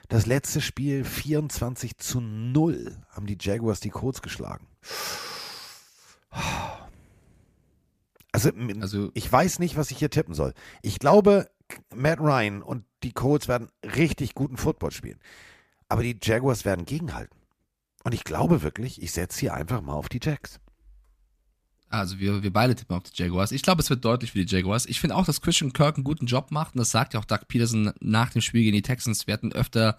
das letzte Spiel 24 zu null haben die Jaguars die Codes geschlagen. Also, also ich weiß nicht, was ich hier tippen soll. Ich glaube, Matt Ryan und die Colts werden richtig guten Football spielen. Aber die Jaguars werden gegenhalten. Und ich glaube wirklich, ich setze hier einfach mal auf die Jags. Also wir, wir beide tippen auf die Jaguars. Ich glaube, es wird deutlich für die Jaguars. Ich finde auch, dass Christian Kirk einen guten Job macht. Und das sagt ja auch Doug Peterson nach dem Spiel gegen die Texans. Wir hätten öfter